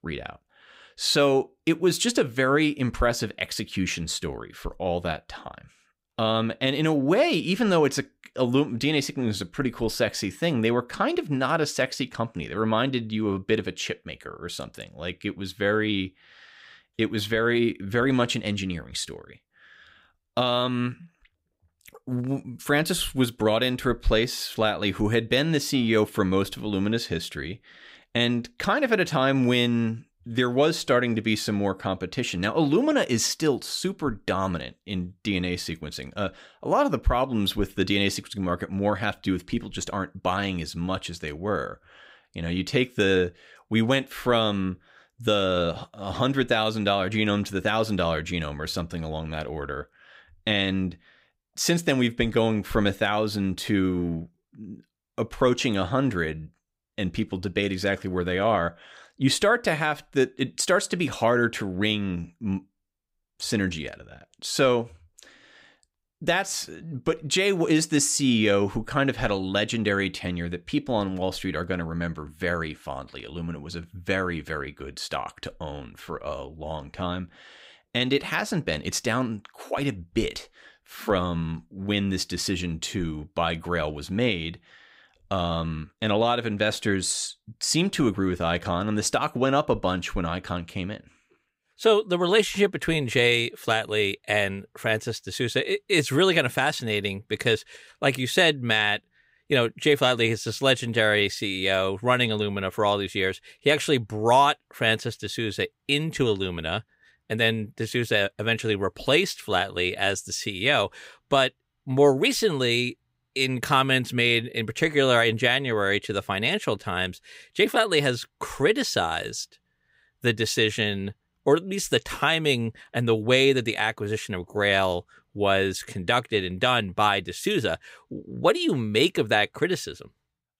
read out. So it was just a very impressive execution story for all that time. Um, and in a way even though it's a, a dna sequencing is a pretty cool sexy thing they were kind of not a sexy company. They reminded you of a bit of a chip maker or something. Like it was very it was very, very much an engineering story. Um, Francis was brought in to replace Flatley, who had been the CEO for most of Illumina's history, and kind of at a time when there was starting to be some more competition. Now, Illumina is still super dominant in DNA sequencing. Uh, a lot of the problems with the DNA sequencing market more have to do with people just aren't buying as much as they were. You know, you take the. We went from the $100000 genome to the $1000 genome or something along that order and since then we've been going from a thousand to approaching a hundred and people debate exactly where they are you start to have that it starts to be harder to wring synergy out of that so that's but Jay is the CEO who kind of had a legendary tenure that people on Wall Street are going to remember very fondly. Illumina was a very, very good stock to own for a long time. and it hasn't been. It's down quite a bit from when this decision to buy Grail was made. Um, and a lot of investors seem to agree with Icon, and the stock went up a bunch when Icon came in. So the relationship between Jay Flatley and Francis de D'Souza is really kind of fascinating because, like you said, Matt, you know Jay Flatley is this legendary CEO running Illumina for all these years. He actually brought Francis D'Souza into Illumina, and then D'Souza eventually replaced Flatley as the CEO. But more recently, in comments made in particular in January to the Financial Times, Jay Flatley has criticized the decision. Or at least the timing and the way that the acquisition of Grail was conducted and done by D'Souza. What do you make of that criticism?